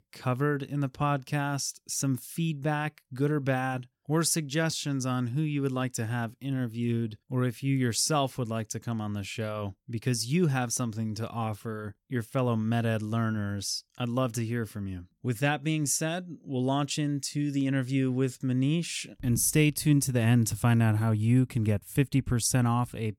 covered in the podcast, some feedback, good or bad, or suggestions on who you would like to have interviewed or if you yourself would like to come on the show because you have something to offer your fellow med ed learners i'd love to hear from you with that being said we'll launch into the interview with manish and stay tuned to the end to find out how you can get 50% off a